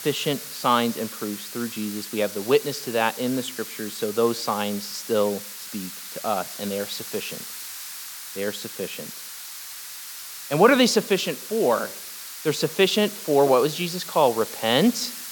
signs and proofs through Jesus. We have the witness to that in the scriptures, so those signs still speak to us, and they are sufficient. They are sufficient. And what are they sufficient for? They're sufficient for what was Jesus called? Repent,